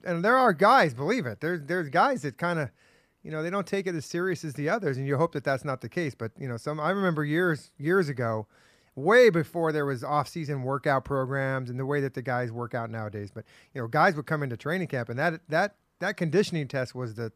and there are guys, believe it. There's, there's guys that kind of, you know, they don't take it as serious as the others. And you hope that that's not the case. But, you know, some I remember years, years ago. Way before there was off-season workout programs and the way that the guys work out nowadays, but you know, guys would come into training camp and that that that conditioning test was the